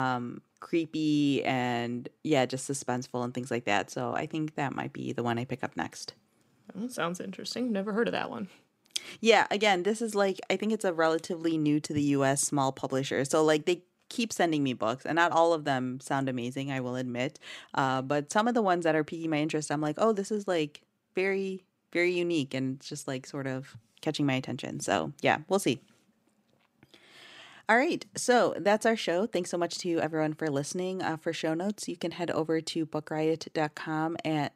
creepy and yeah, just suspenseful and things like that. So I think that might be the one I pick up next. That sounds interesting. Never heard of that one. Yeah, again, this is like, I think it's a relatively new to the US small publisher. So like they Keep sending me books, and not all of them sound amazing, I will admit. Uh, but some of the ones that are piquing my interest, I'm like, oh, this is like very, very unique and just like sort of catching my attention. So, yeah, we'll see. All right, so that's our show. Thanks so much to everyone for listening. Uh, for show notes, you can head over to